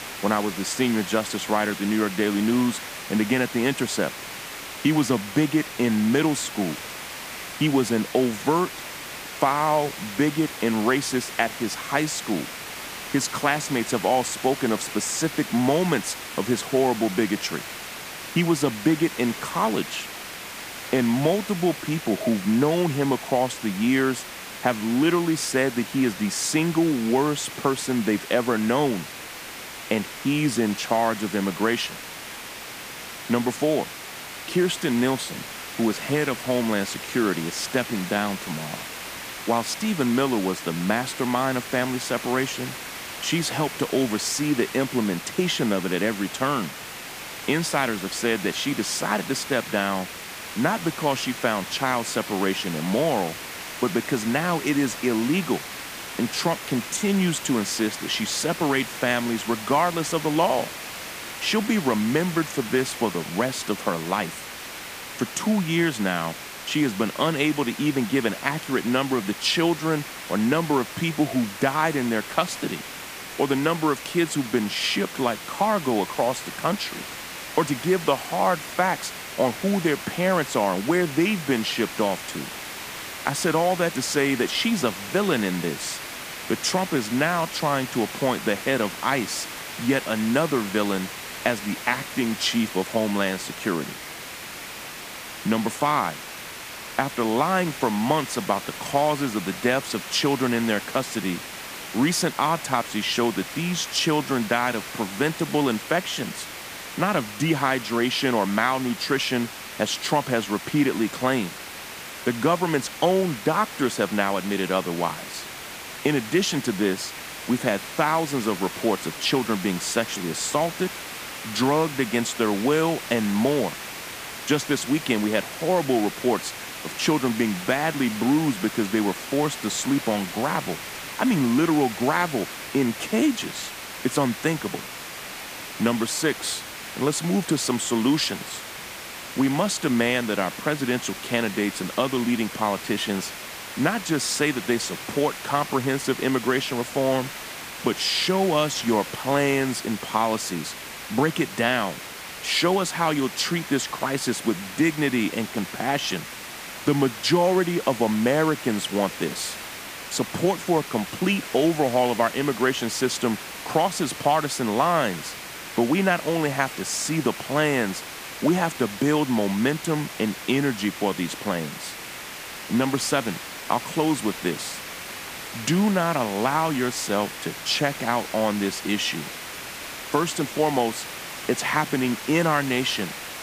when I was the senior justice writer at the New York Daily News and again at The Intercept. He was a bigot in middle school. He was an overt, foul bigot and racist at his high school. His classmates have all spoken of specific moments of his horrible bigotry. He was a bigot in college. And multiple people who've known him across the years have literally said that he is the single worst person they've ever known. And he's in charge of immigration. Number four, Kirsten Nielsen, who is head of Homeland Security, is stepping down tomorrow. While Stephen Miller was the mastermind of family separation, she's helped to oversee the implementation of it at every turn. Insiders have said that she decided to step down. Not because she found child separation immoral, but because now it is illegal, and Trump continues to insist that she separate families regardless of the law. She'll be remembered for this for the rest of her life. For two years now, she has been unable to even give an accurate number of the children or number of people who've died in their custody, or the number of kids who've been shipped like cargo across the country. Or to give the hard facts on who their parents are and where they've been shipped off to. I said all that to say that she's a villain in this, but Trump is now trying to appoint the head of ICE, yet another villain, as the acting chief of Homeland Security. Number five, after lying for months about the causes of the deaths of children in their custody, recent autopsies showed that these children died of preventable infections. Not of dehydration or malnutrition as Trump has repeatedly claimed. The government's own doctors have now admitted otherwise. In addition to this, we've had thousands of reports of children being sexually assaulted, drugged against their will, and more. Just this weekend, we had horrible reports of children being badly bruised because they were forced to sleep on gravel. I mean, literal gravel in cages. It's unthinkable. Number six. And let's move to some solutions. We must demand that our presidential candidates and other leading politicians not just say that they support comprehensive immigration reform, but show us your plans and policies. Break it down. Show us how you'll treat this crisis with dignity and compassion. The majority of Americans want this. Support for a complete overhaul of our immigration system crosses partisan lines. But we not only have to see the plans, we have to build momentum and energy for these plans. Number seven, I'll close with this do not allow yourself to check out on this issue. First and foremost, it's happening in our nation,